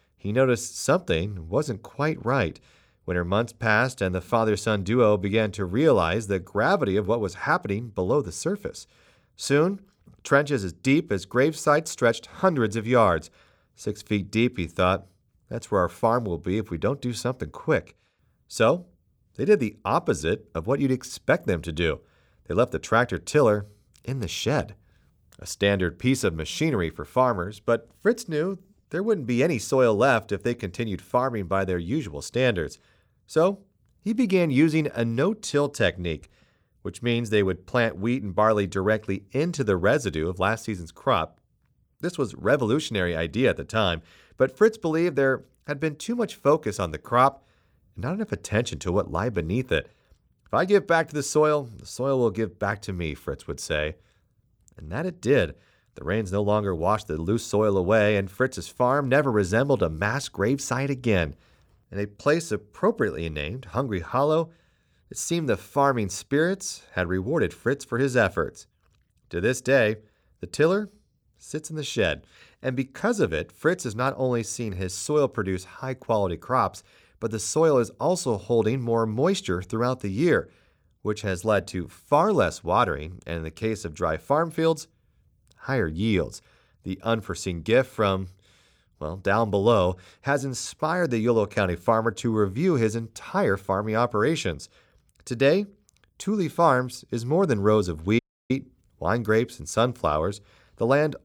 he noticed something wasn't quite right. When her months passed, and the father son duo began to realize the gravity of what was happening below the surface, soon trenches as deep as gravesites stretched hundreds of yards. Six feet deep, he thought. That's where our farm will be if we don't do something quick. So, they did the opposite of what you'd expect them to do. They left the tractor tiller in the shed, a standard piece of machinery for farmers. But Fritz knew there wouldn't be any soil left if they continued farming by their usual standards. So, he began using a no till technique, which means they would plant wheat and barley directly into the residue of last season's crop. This was revolutionary idea at the time, but Fritz believed there had been too much focus on the crop, and not enough attention to what lay beneath it. If I give back to the soil, the soil will give back to me. Fritz would say, and that it did. The rains no longer washed the loose soil away, and Fritz's farm never resembled a mass gravesite again. In a place appropriately named Hungry Hollow, it seemed the farming spirits had rewarded Fritz for his efforts. To this day, the tiller sits in the shed, and because of it, Fritz has not only seen his soil produce high quality crops, but the soil is also holding more moisture throughout the year, which has led to far less watering, and in the case of dry farm fields, higher yields. The unforeseen gift from well, down below, has inspired the Yolo County farmer to review his entire farming operations. Today, Thule Farms is more than rows of wheat, wine grapes, and sunflowers, the land